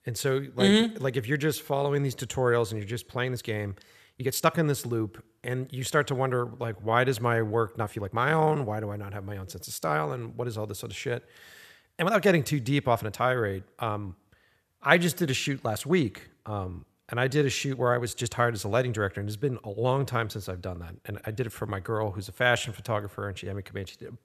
and so like mm-hmm. like if you're just following these tutorials and you're just playing this game you get stuck in this loop and you start to wonder like why does my work not feel like my own why do i not have my own sense of style and what is all this sort of shit and without getting too deep off in a tirade um i just did a shoot last week Um and I did a shoot where I was just hired as a lighting director. And it's been a long time since I've done that. And I did it for my girl who's a fashion photographer and she had me come in, she did a